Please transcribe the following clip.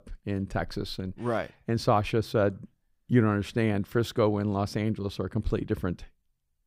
in Texas. And, right. And Sasha said, you don't understand. Frisco and Los Angeles are completely different